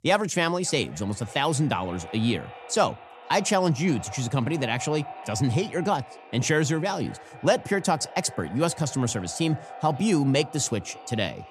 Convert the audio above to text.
The average family saves almost a thousand dollars a year. So. I challenge you to choose a company that actually doesn't hate your guts and shares your values. Let Pure Talk's expert US customer service team help you make the switch today.